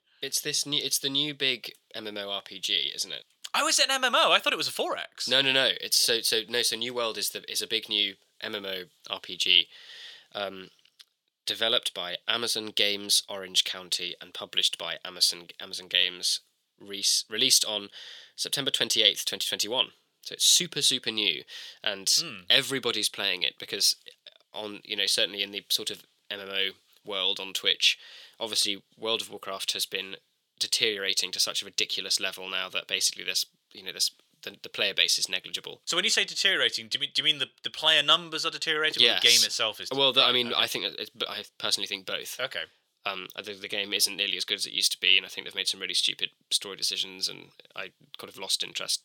It's this new. It's the new big MMO RPG, isn't it? I was at an MMO. I thought it was a forex. No, no, no. It's so so no. So New World is the is a big new MMO RPG, um, developed by Amazon Games, Orange County, and published by Amazon Amazon Games. Re- released on September twenty eighth, twenty twenty one. So it's super super new, and mm. everybody's playing it because, on you know certainly in the sort of MMO world on Twitch, obviously World of Warcraft has been. Deteriorating to such a ridiculous level now that basically this, you know, this the, the player base is negligible. So when you say deteriorating, do you mean, do you mean the the player numbers are deteriorating, or, yes. or the game itself is? Deteriorating? Well, the, I mean, okay. I think it's, I personally think both. Okay, I um, think the game isn't nearly as good as it used to be, and I think they've made some really stupid story decisions. And I kind of lost interest